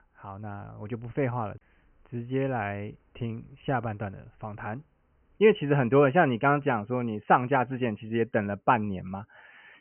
好，那我就不废话了，直接来听下半段的访谈。因为其实很多人像你刚刚讲说，你上架之前其实也等了半年嘛